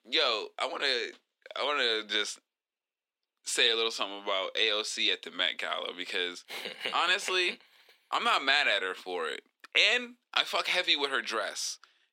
yo I want to I want to just say a little something about AOC at the Met Gala because honestly I'm not mad at her for it and I fuck heavy with her dress